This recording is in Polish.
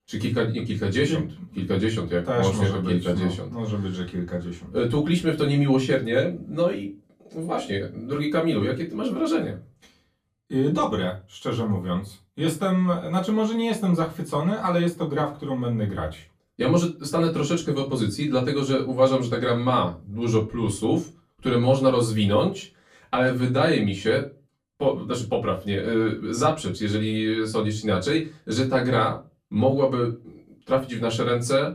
Czy kilka, nie, kilkadziesiąt. Kil... Kilkadziesiąt, jak Też łącznie, że kilkadziesiąt. No, może być, że kilkadziesiąt. Tłukliśmy w to nie no i właśnie, drugi Kamilu, jakie ty masz wrażenie? Dobre, szczerze mówiąc, jestem, znaczy może nie jestem zachwycony, ale jest to gra, w którą będę grać. Ja może stanę troszeczkę w opozycji, dlatego że uważam, że ta gra ma dużo plusów, które można rozwinąć, ale wydaje mi się, po, znaczy poprawnie, zaprzecz, jeżeli sądzisz inaczej, że ta gra mogłaby trafić w nasze ręce